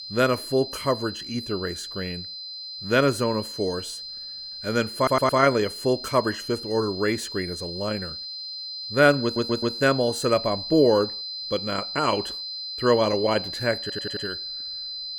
then a full coverage ether ray screen, then a zone of force, and then finally a full coverage fifth order ray screen as a liner. Then, with them all set up on board, but not out, throw out a wide detector.